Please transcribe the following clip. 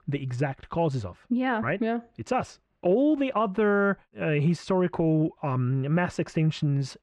the exact causes of. Yeah. Right? Yeah. It's us. All the other uh, historical um, mass extinctions